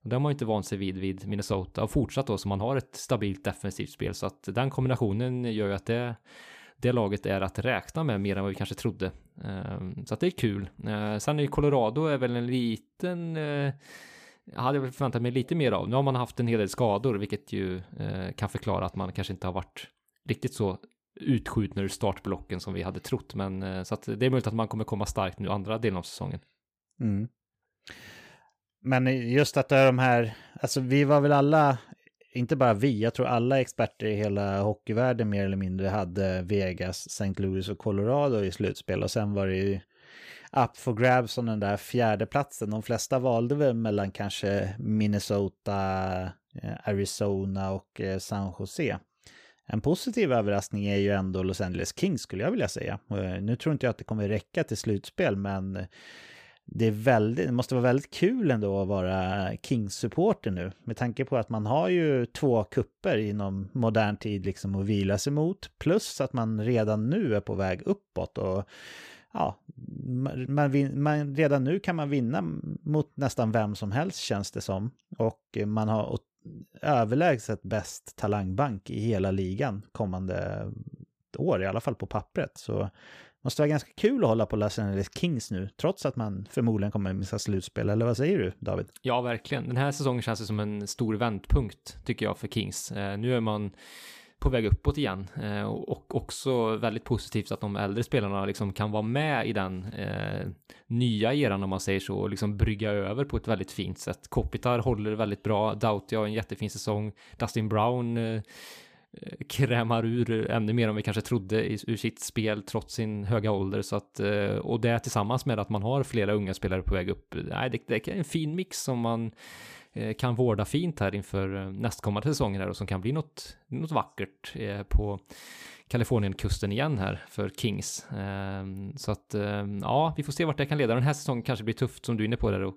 Och det har man ju inte vant sig vid vid Minnesota. Och fortsatt då så man har ett stabilt defensivt spel. Så att den kombinationen gör ju att det... Det laget är att räkna med mer än vad vi kanske trodde. Så att det är kul. Sen i Colorado är väl en liten... Hade jag förväntat mig lite mer av. Nu har man haft en hel del skador, vilket ju kan förklara att man kanske inte har varit riktigt så utskjutna ur startblocken som vi hade trott. Men så att det är möjligt att man kommer komma starkt nu andra delen av säsongen. Mm. Men just att det är de här... Alltså vi var väl alla... Inte bara vi, jag tror alla experter i hela hockeyvärlden mer eller mindre hade Vegas, St. Louis och Colorado i slutspel. Och sen var det ju up for grabs grabson den där fjärde platsen. De flesta valde väl mellan kanske Minnesota, Arizona och San Jose. En positiv överraskning är ju ändå Los Angeles Kings skulle jag vilja säga. Nu tror inte jag att det kommer räcka till slutspel men det, är väldigt, det måste vara väldigt kul ändå att vara Kings supporter nu. Med tanke på att man har ju två kupper inom modern tid liksom att vila sig mot. Plus att man redan nu är på väg uppåt och ja, man, man, man, redan nu kan man vinna mot nästan vem som helst känns det som. Och man har överlägset bäst talangbank i hela ligan kommande år, i alla fall på pappret. Så. Måste vara ganska kul att hålla på att läsa Kings nu, trots att man förmodligen kommer att missa slutspel, eller vad säger du David? Ja, verkligen. Den här säsongen känns som en stor vändpunkt, tycker jag, för Kings. Eh, nu är man på väg uppåt igen eh, och också väldigt positivt att de äldre spelarna liksom kan vara med i den eh, nya eran, om man säger så, och liksom brygga över på ett väldigt fint sätt. Kopitar håller väldigt bra, Dautia har en jättefin säsong, Dustin Brown eh, krämar ur ännu mer om än vi kanske trodde ur sitt spel trots sin höga ålder så att och det är tillsammans med att man har flera unga spelare på väg upp. Nej, det är en fin mix som man kan vårda fint här inför nästkommande säsongen här och som kan bli något, något vackert på Kalifornienkusten igen här för Kings. Så att ja, vi får se vart det kan leda. Den här säsongen kanske blir tufft som du är inne på det